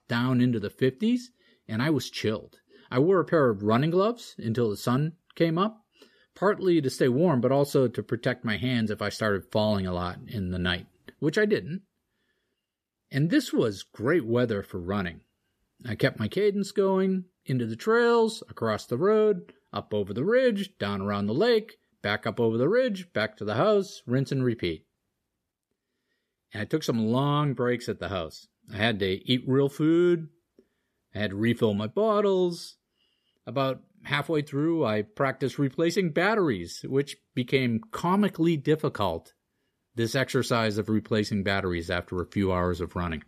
down into the 50s and I was chilled. I wore a pair of running gloves until the sun came up, partly to stay warm but also to protect my hands if I started falling a lot in the night, which I didn't. And this was great weather for running. I kept my cadence going into the trails, across the road, up over the ridge, down around the lake back up over the ridge, back to the house, rinse and repeat. and i took some long breaks at the house. i had to eat real food. i had to refill my bottles. about halfway through, i practiced replacing batteries, which became comically difficult. this exercise of replacing batteries after a few hours of running.